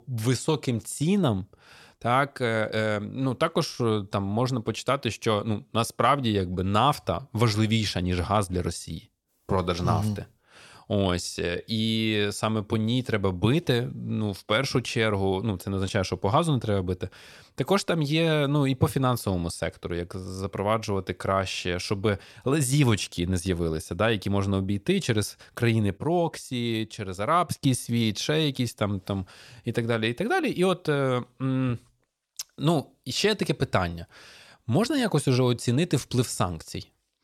високим цінам. Так е, е, ну також там можна почитати, що ну насправді якби нафта важливіша ніж газ для Росії продаж mm-hmm. нафти. Ось, і саме по ній треба бити. Ну, в першу чергу, ну це не означає, що по газу не треба бити. Також там є. Ну, і по фінансовому сектору, як запроваджувати краще, щоб лазівочки не з'явилися, да, які можна обійти через країни проксі, через арабський світ, ще якісь там там і так далі, і так далі. І от е, м- ну ще таке питання: можна якось уже оцінити вплив санкцій.